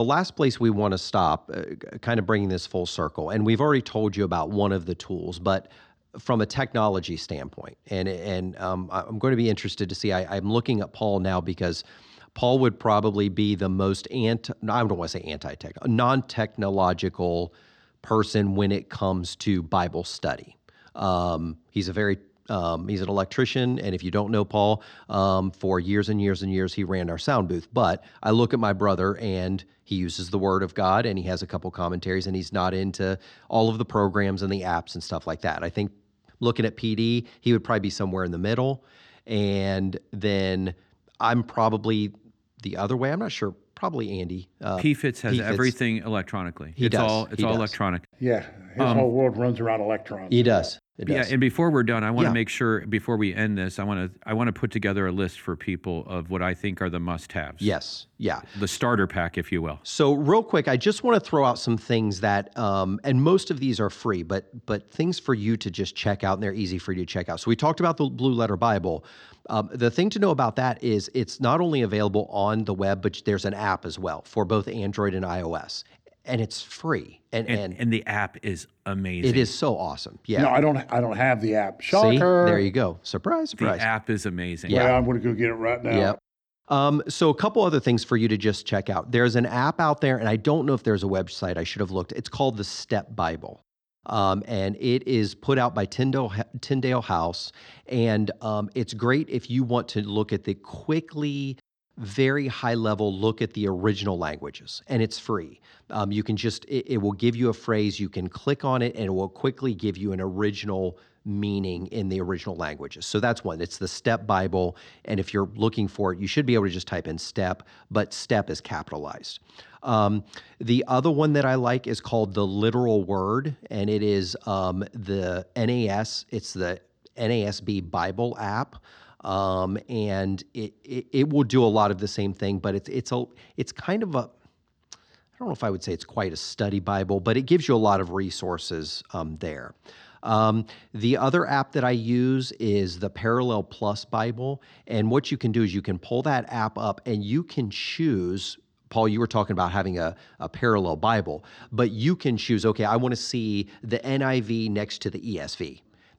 last place we want to stop, uh, kind of bringing this full circle. And we've already told you about one of the tools, but from a technology standpoint, and and um, I'm going to be interested to see. I, I'm looking at Paul now because Paul would probably be the most anti. I don't want to say anti-tech, non-technological. Person when it comes to Bible study. Um, He's a very, um, he's an electrician. And if you don't know Paul, um, for years and years and years, he ran our sound booth. But I look at my brother and he uses the word of God and he has a couple commentaries and he's not into all of the programs and the apps and stuff like that. I think looking at PD, he would probably be somewhere in the middle. And then I'm probably the other way. I'm not sure probably andy p-fits uh, has he fits. everything electronically he it's does. all, it's he all does. electronic yeah his um, whole world runs around electrons. He does. It yeah, does. and before we're done, I want yeah. to make sure before we end this, I want to I want to put together a list for people of what I think are the must haves. Yes. Yeah. The starter pack, if you will. So, real quick, I just want to throw out some things that, um, and most of these are free, but but things for you to just check out, and they're easy for you to check out. So, we talked about the Blue Letter Bible. Um, the thing to know about that is it's not only available on the web, but there's an app as well for both Android and iOS. And it's free. And, and, and, and the app is amazing. It is so awesome. Yeah. No, I don't, I don't have the app. Shocker! See, there you go. Surprise, surprise. The app is amazing. Yeah. I'm going to go get it right now. Yep. Um, so, a couple other things for you to just check out. There's an app out there, and I don't know if there's a website I should have looked. It's called the Step Bible. Um, and it is put out by Tyndale, Tyndale House. And um, it's great if you want to look at the quickly. Very high level look at the original languages, and it's free. Um, You can just, it it will give you a phrase, you can click on it, and it will quickly give you an original meaning in the original languages. So that's one. It's the Step Bible, and if you're looking for it, you should be able to just type in Step, but Step is capitalized. Um, The other one that I like is called the Literal Word, and it is um, the NAS, it's the NASB Bible app. Um, and it, it, it will do a lot of the same thing, but it's it's, a, it's kind of a, I don't know if I would say it's quite a study Bible, but it gives you a lot of resources um, there. Um, the other app that I use is the Parallel Plus Bible. And what you can do is you can pull that app up and you can choose, Paul, you were talking about having a, a parallel Bible, but you can choose, okay, I want to see the NIV next to the ESV.